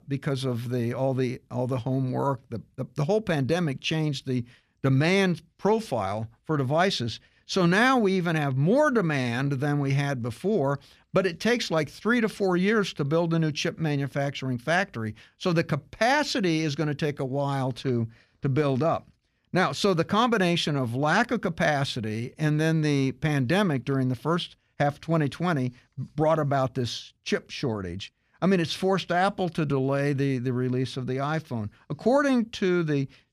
because of the all the all the homework. The, the, the whole pandemic changed the demand profile for devices. So now we even have more demand than we had before, but it takes like three to four years to build a new chip manufacturing factory. So the capacity is going to take a while to, to build up. Now, so the combination of lack of capacity and then the pandemic during the first half of 2020 brought about this chip shortage. I mean, it's forced Apple to delay the, the release of the iPhone. According to the